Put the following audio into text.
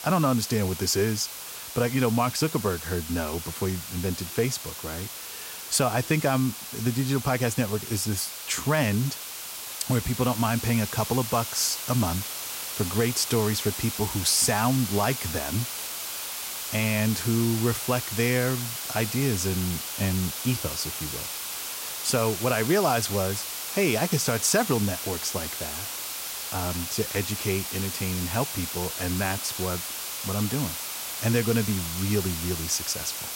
I don't understand what this is, but I, you know, Mark Zuckerberg heard no before he invented Facebook, right? So I think I'm the digital podcast network is this trend where people don't mind paying a couple of bucks a month for great stories for people who sound like them and who reflect their ideas and and ethos, if you will. So what I realized was, hey, I could start several networks like that. Um, to educate, entertain, and help people. And that's what, what I'm doing. And they're going to be really, really successful.